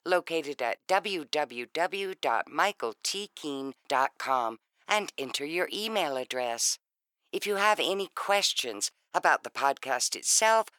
located at www.michaeltkeen.com and enter your email address. If you have any questions about the podcast itself